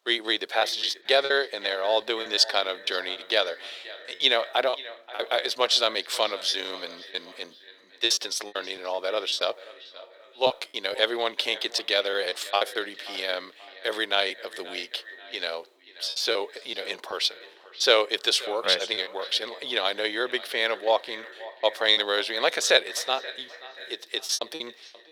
re- read the passages together, and they're all doing this kind of journey together. You know, I don't, I, I, as much as I make fun of Zoom and, and, and distance learning and all that other stuff look you know everyone can't get together at 5.30 p.m every night of the week you know so you know in person so if this works right. i think it works and you know i know you're a big fan of walking while praying the rosary and like i said it's not it, it's something